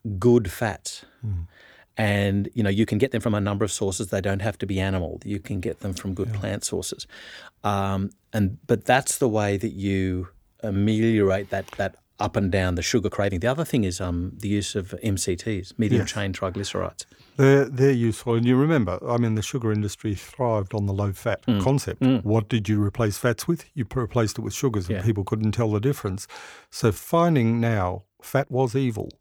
good fats. Mm and you know you can get them from a number of sources they don't have to be animal you can get them from good yeah. plant sources um, and, but that's the way that you ameliorate that, that up and down the sugar craving the other thing is um, the use of mcts medium yes. chain triglycerides they're, they're useful and you remember i mean the sugar industry thrived on the low fat mm. concept mm. what did you replace fats with you replaced it with sugars and yeah. people couldn't tell the difference so finding now fat was evil